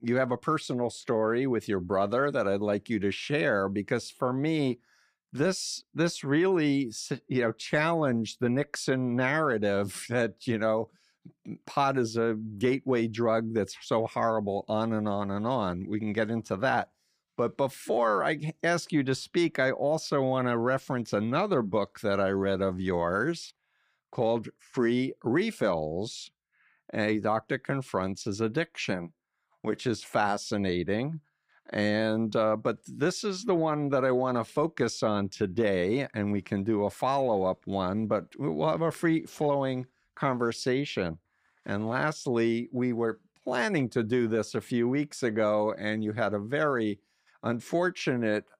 you have a personal story with your brother that I'd like you to share because for me, this this really you know, challenged the Nixon narrative that you know pot is a gateway drug that's so horrible on and on and on. We can get into that. But before I ask you to speak, I also want to reference another book that I read of yours. Called free refills. A doctor confronts his addiction, which is fascinating. And uh, but this is the one that I want to focus on today, and we can do a follow-up one. But we'll have a free-flowing conversation. And lastly, we were planning to do this a few weeks ago, and you had a very unfortunate,